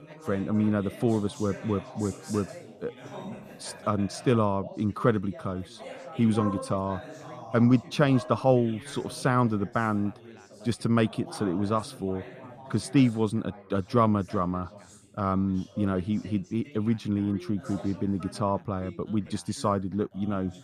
friend. I mean, you know, the four of us were were were were st- and still are incredibly close. He was on guitar, and we'd changed the whole sort of sound of the band just to make it so that it was us four because Steve wasn't a, a drummer drummer. Um, you know, he he originally in Tree Creepy had been the guitar player, but we'd just decided. Look, you know,